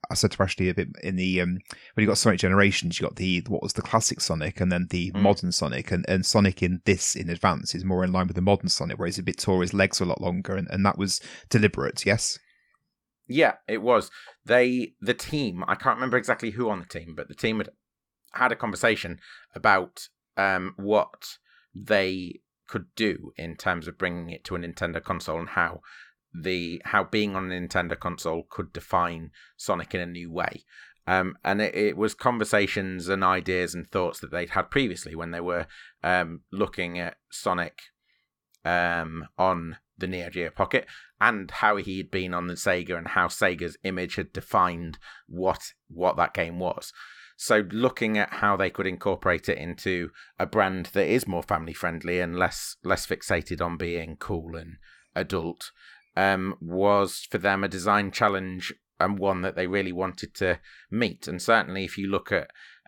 i said to rashidi, a bit in the, um, when you got sonic generations, you got the, what was the classic sonic and then the mm. modern sonic and, and sonic in this in advance is more in line with the modern sonic where he's a bit taller, his legs are a lot longer and, and that was deliberate, yes yeah it was they the team i can't remember exactly who on the team but the team had had a conversation about um what they could do in terms of bringing it to a nintendo console and how the how being on a nintendo console could define sonic in a new way um and it it was conversations and ideas and thoughts that they'd had previously when they were um looking at sonic um on the Neo Geo Pocket, and how he had been on the Sega, and how Sega's image had defined what what that game was. So, looking at how they could incorporate it into a brand that is more family friendly and less less fixated on being cool and adult, um, was for them a design challenge and one that they really wanted to meet. And certainly, if you look at